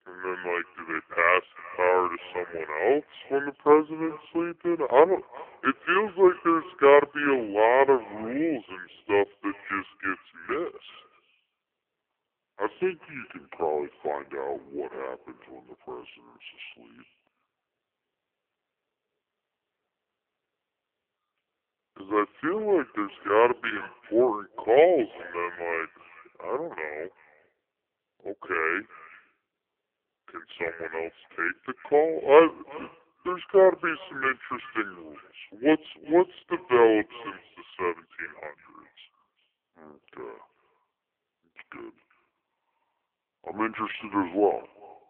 and then like do they pass the power to someone else when the president's sleeping? i don't it feels like there's got to be a lot of rules and stuff that just gets missed i think you can probably find out what happens when the president's asleep because i feel like there's got to be important calls and then like i don't know okay can someone else take the call I, there's got to be some interesting rules what's what's developed since the 1700s okay that's good i'm interested as well